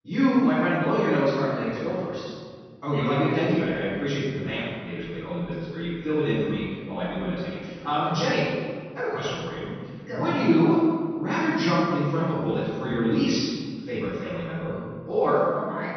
you, my friend, blowing your nose currently to go first oh you would like me to thank you I, I appreciate the vamp david is what they call it in the business where you filled it in for me while i blew my nose thank you um, jenny i have a question for you Go would ahead. you rather jump in front of a bullet for your least favorite family member or oh my.